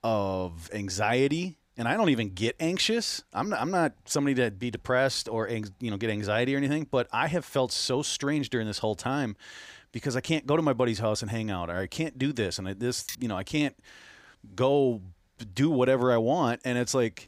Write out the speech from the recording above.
of anxiety and i don't even get anxious i'm not, I'm not somebody to be depressed or you know get anxiety or anything but i have felt so strange during this whole time because I can't go to my buddy's house and hang out, or I can't do this, and I, this, you know, I can't go do whatever I want. And it's like,